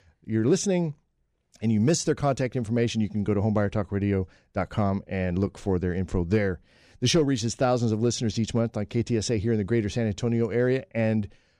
you're listening and you miss their contact information, you can go to homebuyertalkradio.com and look for their info there. The show reaches thousands of listeners each month on KTSA here in the greater San Antonio area and